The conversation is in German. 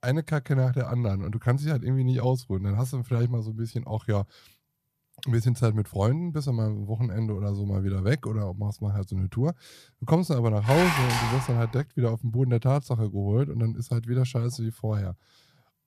eine Kacke nach der anderen. Und du kannst dich halt irgendwie nicht ausruhen. Dann hast du vielleicht mal so ein bisschen, auch ja wir sind halt mit Freunden, bis am Wochenende oder so mal wieder weg oder machst mal halt so eine Tour. Du kommst dann aber nach Hause und du wirst dann halt direkt wieder auf den Boden der Tatsache geholt und dann ist halt wieder scheiße wie vorher.